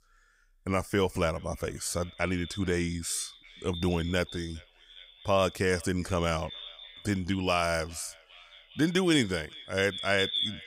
and i fell flat on my face i, I needed two days of doing nothing podcast didn't come out didn't do lives didn't do anything I had, I had